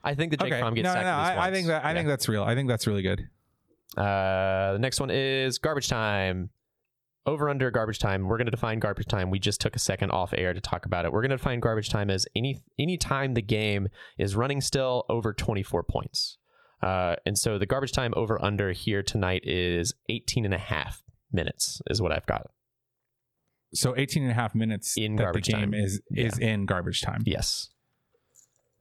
I think that Jake okay. gets no, sacked. no, no. At least I, once. I think that I yeah. think that's real. I think that's really good. Uh, the next one is garbage time. Over under garbage time, we're going to define garbage time. We just took a second off air to talk about it. We're going to define garbage time as any any time the game is running still over 24 points. Uh, and so the garbage time over under here tonight is 18 and a half minutes, is what I've got. So 18 and a half minutes in that garbage the game time is, is yeah. in garbage time. Yes.